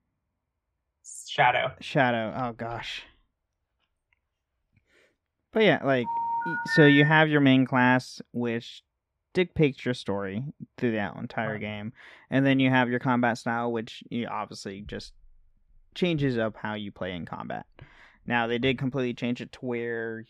Shadow. Shadow, oh, gosh. But yeah, like, so you have your main class, which dictates your story through that entire wow. game. And then you have your combat style, which obviously just changes up how you play in combat. Now they did completely change it to where,